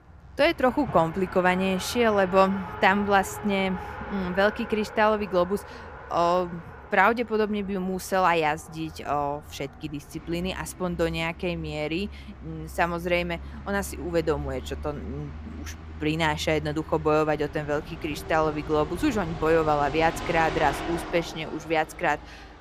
To je trochu komplikovanejšie, lebo tam vlastne veľký kryštálový globus pravdepodobne by musela jazdiť o všetky disciplíny, aspoň do nejakej miery. Samozrejme, ona si uvedomuje, čo to už prináša, jednoducho bojovať o ten veľký kryštálový globus. Už on bojovala viackrát, raz úspešne, už viackrát